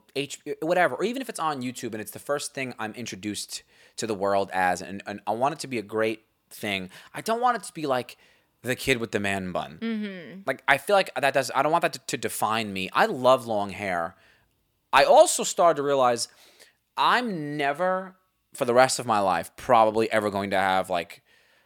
h whatever or even if it's on youtube and it's the first thing i'm introduced to the world as and, and i want it to be a great thing i don't want it to be like the kid with the man bun. Mm-hmm. Like, I feel like that does, I don't want that to, to define me. I love long hair. I also started to realize I'm never, for the rest of my life, probably ever going to have like